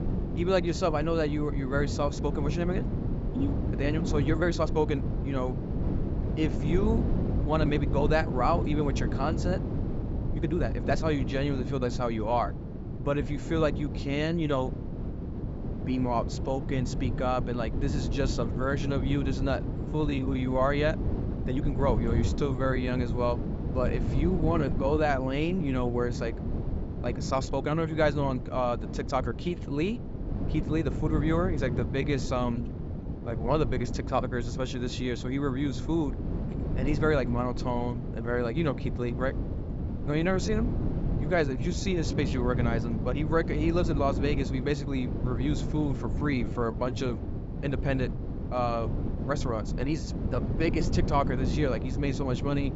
even like yourself. I know that you you're very soft spoken. What's your name again? Daniel. Daniel. So you're very soft spoken. You know, if you wanna maybe go that route even with your content, you could do that. If that's how you genuinely feel that's how you are. But if you feel like you can, you know, be more outspoken, speak up and like this is just a version of you, this is not fully who you are yet, then you can grow. You know, you're still very young as well. But if you wanna go that lane, you know, where it's like like a soft spoken I don't know if you guys know on uh the TikToker Keith Lee. Keith Lee, the food reviewer, he's like the biggest um like one of the biggest TikTokers, especially this year. So he reviews food and he's very like monotone and very like you know Keep Lee right no you never seen him you guys if you see his space you recognize him but he rec- he lives in Las Vegas so he basically reviews food for free for a bunch of independent uh restaurants and he's the biggest TikToker this year like he's made so much money